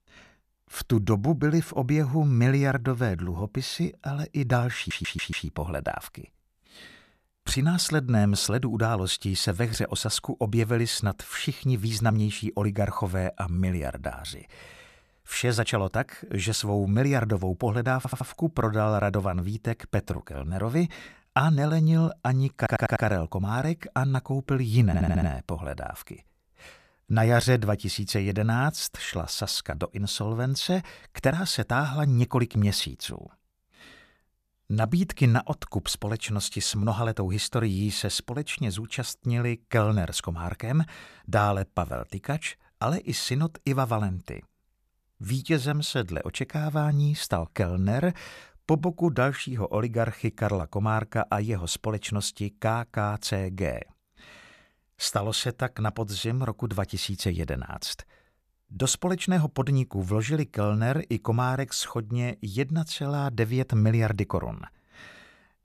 V tu dobu byly v oběhu miliardové dluhopisy, ale i další pohledávky. Při následném sledu událostí se ve hře o Sasku objevili snad všichni významnější oligarchové a miliardáři. Vše začalo tak, že svou miliardovou pohledávku prodal Radovan Vítek Petru Kelnerovi, a nelenil ani Karel Komárek a nakoupil jiné pohledávky. Na jaře 2011 šla Saska do insolvence, která se táhla několik měsíců. Nabídky na odkup společnosti s mnohaletou historií se společně zúčastnili Kellner s Komárkem, dále Pavel Tykač, ale i synod Iva Valenty. Vítězem se dle očekávání stal Kellner, po boku dalšího oligarchy Karla Komárka a jeho společnosti KKCG. Stalo se tak na podzim roku 2011. Do společného podniku vložili Kelner i Komárek schodně 1,9 miliardy korun.